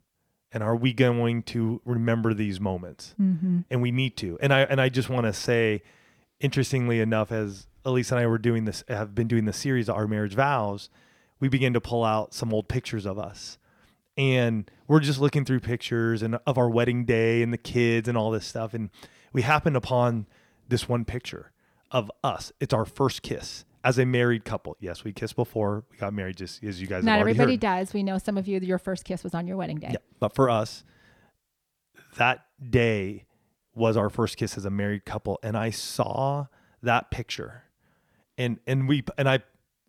and are we going to remember these moments? Mm-hmm. and we need to. and i and I just want to say interestingly enough, as Elise and I were doing this have been doing the series, of our marriage vows, we begin to pull out some old pictures of us. and we're just looking through pictures and of our wedding day and the kids and all this stuff. And we happened upon. This one picture of us—it's our first kiss as a married couple. Yes, we kissed before we got married, just as you guys. Not have everybody heard. does. We know some of you. Your first kiss was on your wedding day. Yeah. But for us, that day was our first kiss as a married couple. And I saw that picture, and and we and I,